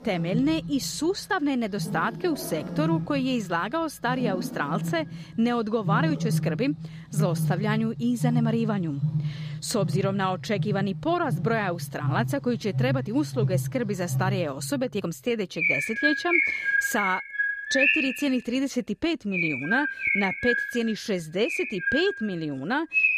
temeljne i sustavne nedostatke u sektoru koji je izlagao starije Australce neodgovarajućoj skrbi za ostavljanju i zanemarivanju. S obzirom na očekivani porast broja Australaca koji će trebati usluge skrbi za starije osobe tijekom sljedećeg desetljeća sa 4,35 milijuna na 5,65 milijuna